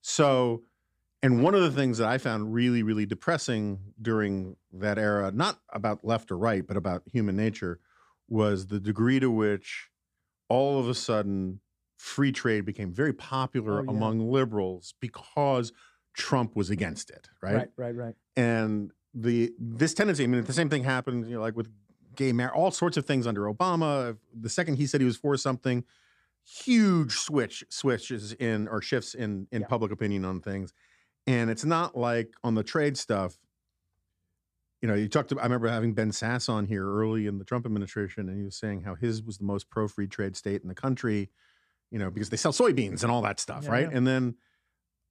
so and one of the things that i found really really depressing during that era not about left or right but about human nature was the degree to which all of a sudden free trade became very popular oh, yeah. among liberals because trump was against it right? right right right and the this tendency i mean the same thing happened you know like with Gay marriage, all sorts of things under Obama. The second he said he was for something, huge switch switches in or shifts in in yeah. public opinion on things. And it's not like on the trade stuff, you know, you talked about I remember having Ben Sass on here early in the Trump administration, and he was saying how his was the most pro-free trade state in the country, you know, because they sell soybeans and all that stuff, yeah, right? Yeah. And then